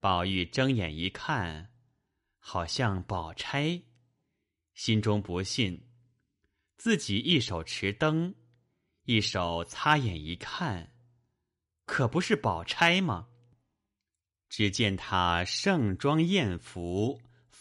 宝玉睁眼一看，好像宝钗，心中不信，自己一手持灯，一手擦眼一看，可不是宝钗吗？只见她盛装艳服